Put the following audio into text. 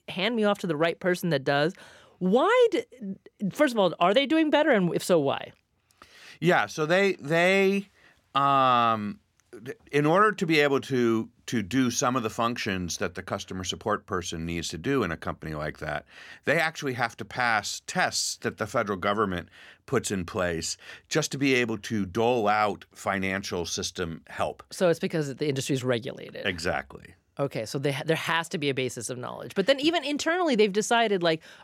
hand me off to the right person that does. Why? Do, first of all, are they doing better, and if so, why? Yeah. So they they um, in order to be able to to do some of the functions that the customer support person needs to do in a company like that they actually have to pass tests that the federal government puts in place just to be able to dole out financial system help so it's because the industry is regulated exactly Okay, so they, there has to be a basis of knowledge, but then even internally, they've decided like,